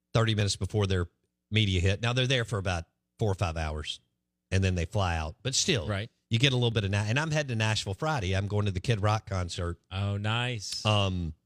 30 minutes before their media hit. Now they're there for about 4 or 5 hours and then they fly out. But still, right. You get a little bit of that. And I'm heading to Nashville Friday. I'm going to the Kid Rock concert. Oh, nice. Um,